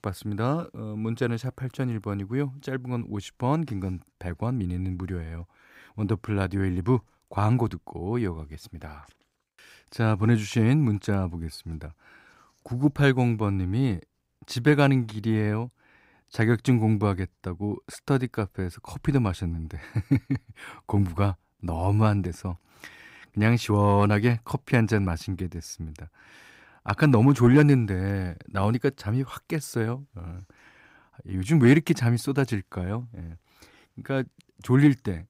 받습니다 어, 문자는 샵 8001번이고요 짧은 건 50원 긴건 100원 미니는 무료예요 원더풀 라디오 1리브 광고 듣고 이어가겠습니다 자 보내주신 문자 보겠습니다 9980번님이 집에 가는 길이에요 자격증 공부하겠다고 스터디 카페에서 커피도 마셨는데 공부가 너무 안 돼서 그냥 시원하게 커피 한잔 마신 게 됐습니다 아까 너무 졸렸는데 나오니까 잠이 확 깼어요. 어. 요즘 왜 이렇게 잠이 쏟아질까요? 예. 그러니까 졸릴